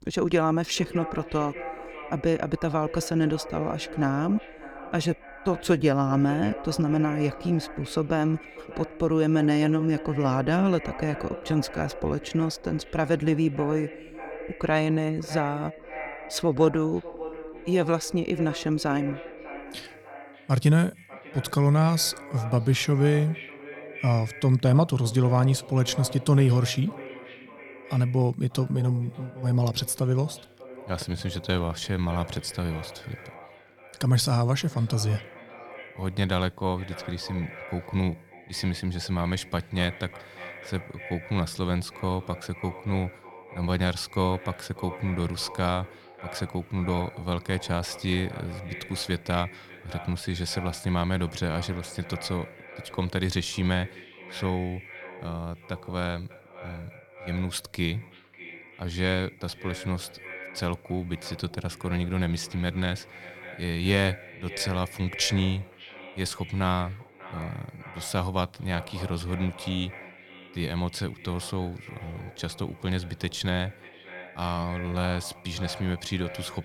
že uděláme všechno pro to, aby, aby ta válka se nedostala až k nám, a že to, co děláme, to znamená, jakým způsobem podporujeme nejenom jako vláda, ale také jako občanská společnost, ten spravedlivý boj Ukrajiny za svobodu, je vlastně i v našem zájmu. Martine? potkalo nás v Babišovi a v tom tématu rozdělování společnosti to nejhorší? A nebo je to jenom moje malá představivost? Já si myslím, že to je vaše malá představivost, Filipe. Kam až sahá vaše fantazie? Hodně daleko. Vždycky, když si kouknu, když si myslím, že se máme špatně, tak se kouknu na Slovensko, pak se kouknu na Baňarsko, pak se kouknu do Ruska, pak se kouknu do velké části zbytku světa. Řeknu si, že se vlastně máme dobře a že vlastně to, co teď tady řešíme, jsou uh, takové um, jemnůstky a že ta společnost v celku, byť si to teda skoro nikdo nemyslíme dnes, je, je docela funkční, je schopná uh, dosahovat nějakých rozhodnutí, ty emoce u toho jsou uh, často úplně zbytečné, ale spíš nesmíme přijít o tu